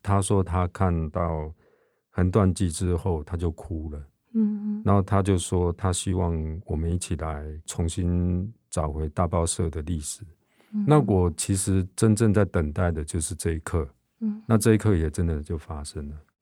他说他看到《横断记之后，他就哭了，嗯，然后他就说他希望我们一起来重新找回大报社的历史、嗯。那我其实真正在等待的就是这一刻，嗯，那这一刻也真的就发生了。